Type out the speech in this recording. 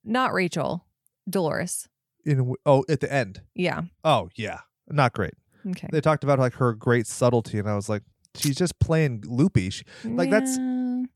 not Rachel. Dolores. In, oh, at the end. Yeah. Oh, yeah. Not great. Okay. They talked about like her great subtlety and I was like, she's just playing loopy. She, like yeah. that's